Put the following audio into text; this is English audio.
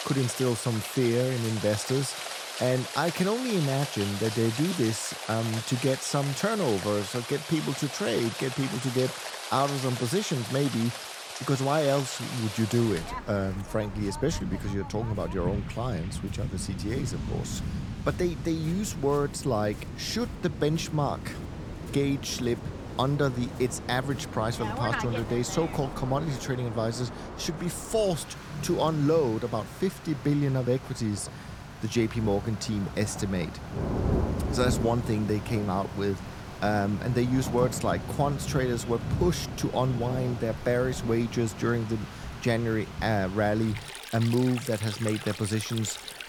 could instill some fear in investors. and i can only imagine that they do this um, to get some turnovers or get people to trade, get people to get out of some positions, maybe. Because why else would you do it, um, frankly, especially because you're talking about your own clients, which are the CTAs, of course. but they they use words like should the benchmark gauge slip under the its average price for the past 200 days, so-called commodity trading advisors should be forced to unload about 50 billion of equities the JP Morgan team estimate. So that's one thing they came out with. Um, and they use words like quant traders were pushed to unwind their bearish wages during the January uh, rally, a move that has made their positions